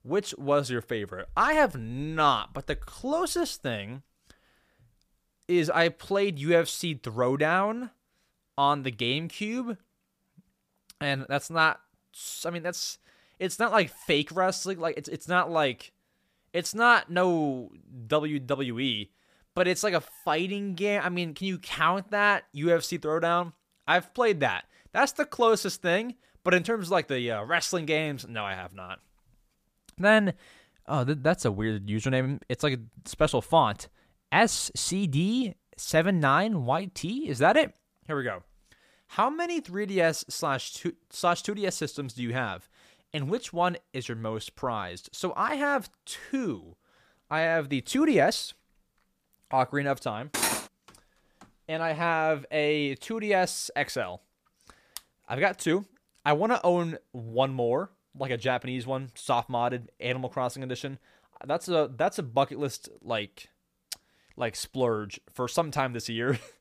which was your favorite? I have not, but the closest thing is I played UFC Throwdown on the GameCube. And that's not I mean that's it's not like fake wrestling, like it's it's not like it's not no WWE, but it's like a fighting game. I mean, can you count that? UFC Throwdown? I've played that. That's the closest thing. But in terms of like the uh, wrestling games, no, I have not. Then, oh, th- that's a weird username. It's like a special font. SCD79YT? Is that it? Here we go. How many 3DS/2DS systems do you have? And which one is your most prized? So I have two: I have the 2DS, Ocarina of Time. And I have a 2DS XL. I've got two. I wanna own one more, like a Japanese one, soft modded Animal Crossing Edition. That's a that's a bucket list like like splurge for some time this year.